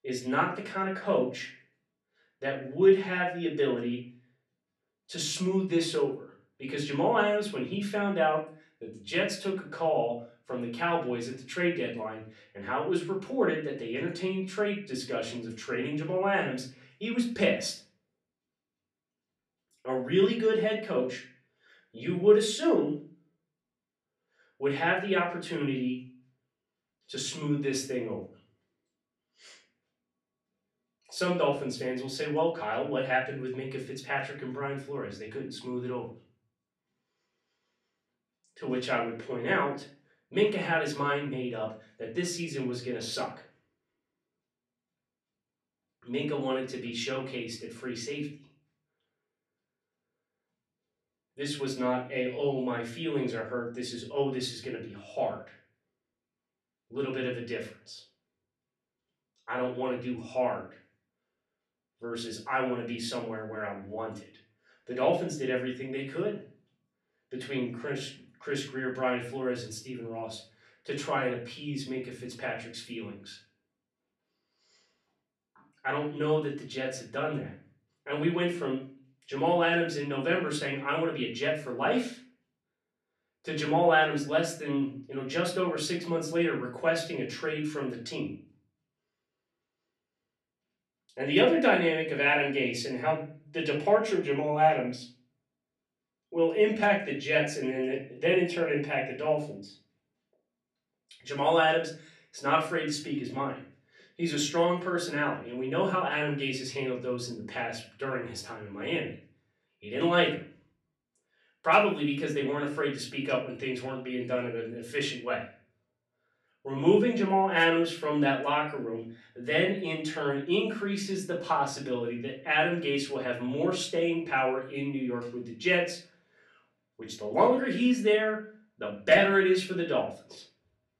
is not the kind of coach that would have the ability to smooth this over. Because Jamal Adams, when he found out that the Jets took a call from the Cowboys at the trade deadline and how it was reported that they entertained trade discussions of trading Jamal Adams, he was pissed. A really good head coach, you would assume. Would have the opportunity to smooth this thing over. Some Dolphins fans will say, Well, Kyle, what happened with Minka Fitzpatrick and Brian Flores? They couldn't smooth it over. To which I would point out, Minka had his mind made up that this season was going to suck. Minka wanted to be showcased at free safety this was not a oh my feelings are hurt this is oh this is gonna be hard little bit of a difference i don't want to do hard versus i want to be somewhere where i'm wanted. the dolphins did everything they could between chris, chris greer brian flores and stephen ross to try and appease minka fitzpatrick's feelings i don't know that the jets have done that and we went from. Jamal Adams in November saying I want to be a jet for life to Jamal Adams less than, you know, just over 6 months later requesting a trade from the team. And the other dynamic of Adam Gase and how the departure of Jamal Adams will impact the Jets and then then in turn impact the Dolphins. Jamal Adams is not afraid to speak his mind. He's a strong personality and we know how Adam Gase has handled those in the past during his time in Miami. He didn't like them. Probably because they weren't afraid to speak up when things weren't being done in an efficient way. Removing Jamal Adams from that locker room then in turn increases the possibility that Adam Gase will have more staying power in New York with the Jets, which the longer he's there, the better it is for the Dolphins.